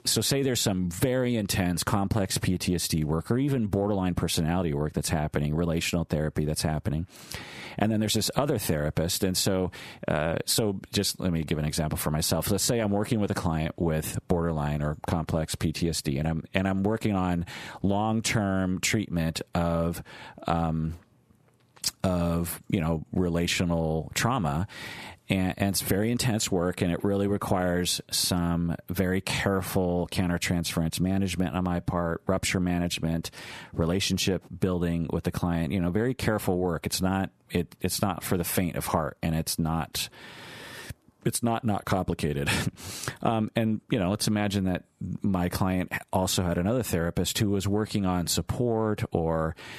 so say there's some very intense complex ptsd work or even borderline personality work that's happening relational therapy that's happening and then there's this other therapist, and so uh, so just let me give an example for myself. Let's say I'm working with a client with borderline or complex PTSD, and I'm, and I'm working on long-term treatment of, um, of you know relational trauma and it's very intense work and it really requires some very careful counter transference management on my part rupture management relationship building with the client you know very careful work it's not it it's not for the faint of heart and it's not it's not not complicated um, and you know let's imagine that my client also had another therapist who was working on support or